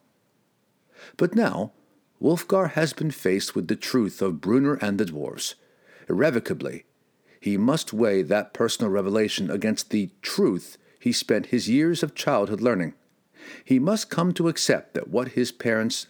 But now, Wolfgar has been faced with the truth of Brunner and the dwarves. Irrevocably, he must weigh that personal revelation against the truth he spent his years of childhood learning. He must come to accept that what his parents